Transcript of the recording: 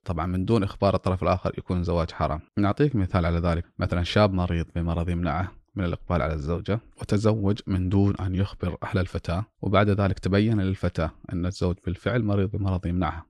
طبعا من دون إخبار الطرف الآخر يكون الزواج حرام نعطيك مثال على ذلك مثلا شاب مريض بمرض يمنعه من الإقبال على الزوجة وتزوج من دون أن يخبر أهل الفتاة وبعد ذلك تبين للفتاة أن الزوج بالفعل مريض بمرض يمنعه